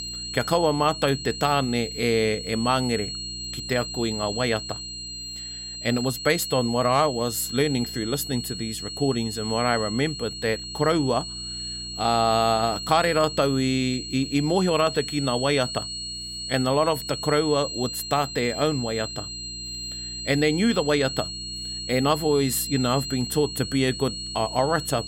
kia kaua mātou te tāne e, e māngere ki te ako i ngā waiata. And it was based on what I was learning through listening to these recordings and what I remembered, that koroua, uh, kāre rātou i, i, i mohio ki ngā waiata. And a lot of the koroua would start their own waiata. And they knew the waiata. And I've always, you know, I've been taught to be a good uh, orator